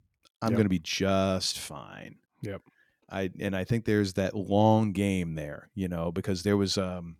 yeah. going to be just fine. Yep. I and I think there's that long game there, you know, because there was um,